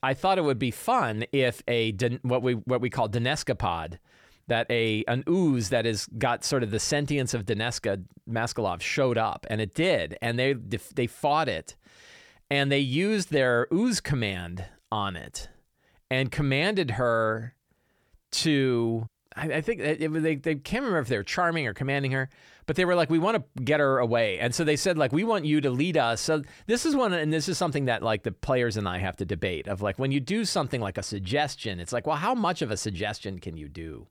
I thought it would be fun if a what we what we call Danesca pod, that a an ooze that has got sort of the sentience of Dineska Maskalov showed up, and it did, and they they fought it, and they used their ooze command on it, and commanded her to. I think it, they, they can't remember if they're charming or commanding her, but they were like, "We want to get her away," and so they said, "Like we want you to lead us." So this is one, and this is something that like the players and I have to debate of like when you do something like a suggestion, it's like, "Well, how much of a suggestion can you do?"